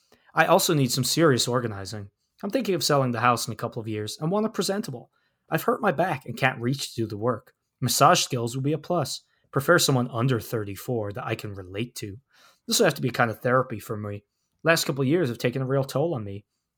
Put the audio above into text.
I also need some serious organizing. I'm thinking of selling the house in a couple of years and want a presentable. I've hurt my back and can't reach to do the work. Massage skills would be a plus. Prefer someone under 34 that I can relate to. This'll have to be kind of therapy for me. Last couple years have taken a real toll on me.